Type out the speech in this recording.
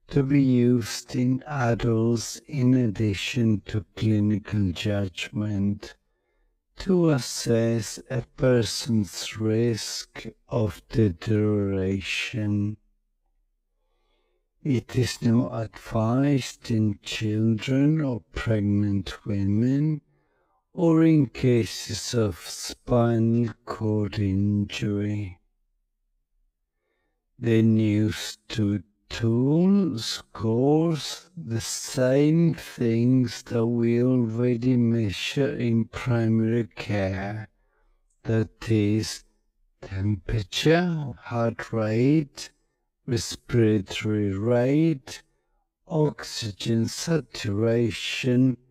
to be used in adults in addition to clinical judgment to assess a person's risk of deterioration. it is not advised in children or pregnant women or in cases of spinal cord injury. the new stood tool scores the same things that we already measure in primary care, that is, temperature, heart rate, respiratory rate, oxygen saturation,